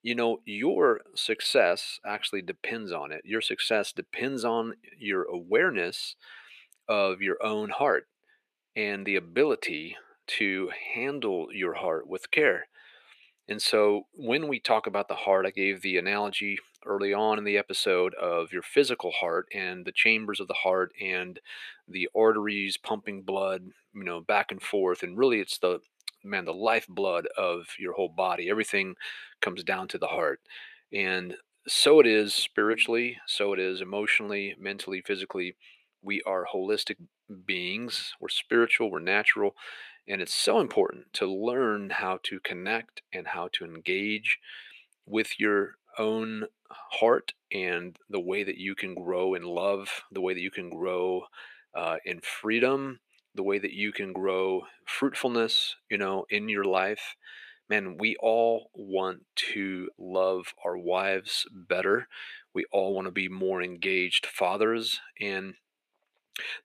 You know, your success actually depends on it. Your success depends on your awareness of your own heart and the ability to handle your heart with care. And so when we talk about the heart, I gave the analogy. Early on in the episode, of your physical heart and the chambers of the heart and the arteries pumping blood, you know, back and forth. And really, it's the man, the lifeblood of your whole body. Everything comes down to the heart. And so it is spiritually, so it is emotionally, mentally, physically. We are holistic beings. We're spiritual, we're natural. And it's so important to learn how to connect and how to engage with your own heart and the way that you can grow in love the way that you can grow uh, in freedom the way that you can grow fruitfulness you know in your life man we all want to love our wives better we all want to be more engaged fathers and